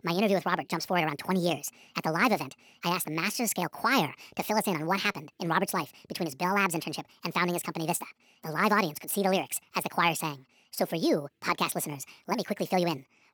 my interview with Robert jumps forward around 20 years. At the live event, I asked the Master's Scale choir to fill us in on what happened in Robert's life between his Bell Labs internship and founding his company Vista. The live audience could see the lyrics as the choir sang. So for you podcast listeners, let me quickly fill you in.